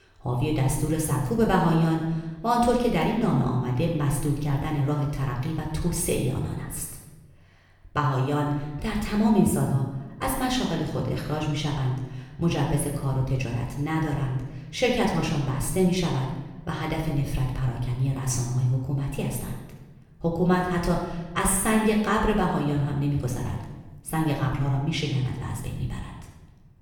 حاوی دستور سرکوب بهاییان و آنطور که در این نامه آمده مسدود کردن راه ترقی و توسعه آنان است. بهاییان در تمام این سالها از مشاغل خود اخراج می شوند، مجوز کار و تجارت ندارند، شرکت هاشان بسته می شود و هدف نفرت پراکنی رسانه های حکومتی هستند. حکومت حتی از سنگ قبر بهاییان هم نمیگذرد، گذارد. سنگ قبرها را میشکند و از بین می برد.